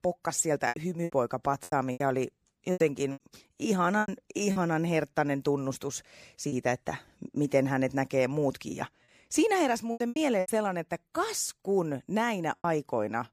pokkas sieltä hymypoika-patsaa, mikä oli jotenkin ihanan, ihanan herttainen tunnustus siitä, että miten hänet näkee muutkin. Ja siinä heräs muuten mieleen sellainen, että kas kun näinä aikoina,